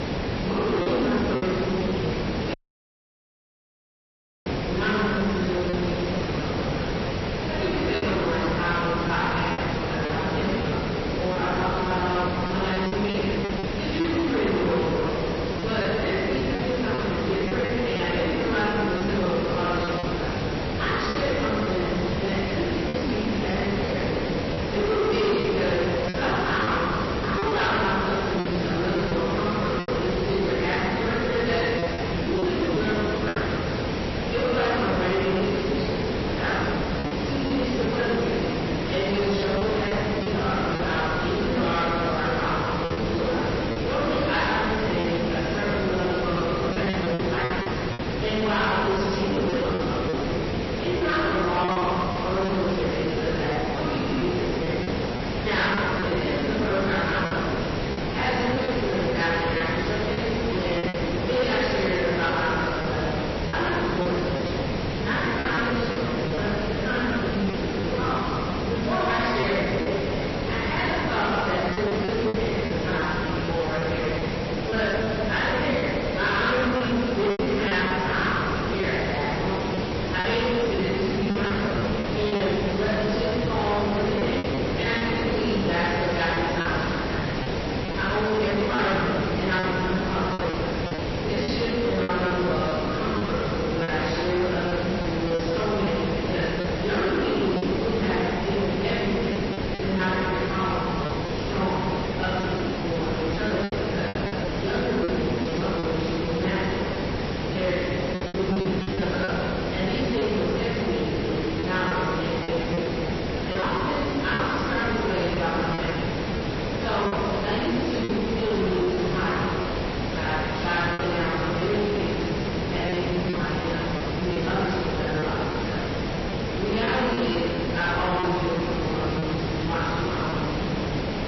Normally, my stories contain basic non offensive details about myself. I typically say something like, I host a podcast, or that I have a candle company, or I talk about my natural hair. It's usually pretty middle of the road. But this week I did something different and I didn't realize it until the audition was done. I shared something that could be perceived as arrogant. This was big because somehow I allowed myself to reach a level of comfort with this particular casting director that's usually reserved for friends. It was like my brain made the decision without me to ditch the pleasantries and just show up as we are without any regard for how folks will feel about it normally i try to maintain a certain level of professional politeness and while it's genuine on some level it's not the raw unfiltered asa that some people get to experience now this isn't the first time i felt this i had a similar experience after an actor showcase when the thing i shared about myself was i'm like a force of nature not the kind that destroys, but the kind that leaves you filled with awe. Before I shared the statement, I had the thought that this could be taken as cocky or arrogant, but I didn't care. I honestly didn't have time to care at that moment. I made the decision to be myself and let the chips fall where they may. And I truly believe that's what got me signed to my current agent. I owned every part of me and I was unapologetic about it. This shift in my level of comfort for what I share with other people was so major because younger me would have given everything to not appear powerful, strong, uppity, or intelligent because younger me was told she was masculine, arrogant, bougie, stuck up. And these things were said to me with malice and negativity. And often I was described this way by my family. So, I used to feel the need to hide these things. I tried to play down the very things that make me who I am to make others feel better about themselves. The reality is, I've always been someone who's marched to my own beat,